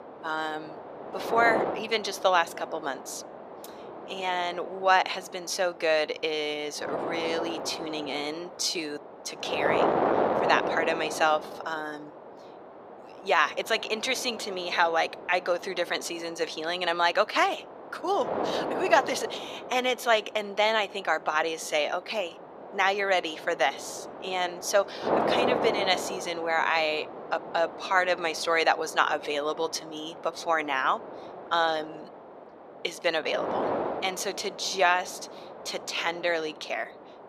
um before even just the last couple months and what has been so good is really tuning in to to caring for that part of myself um yeah it's like interesting to me how like I go through different seasons of healing and I'm like okay cool like we got this and it's like and then i think our bodies say okay now you're ready for this and so i've kind of been in a season where i a, a part of my story that was not available to me before now um has been available and so to just to tenderly care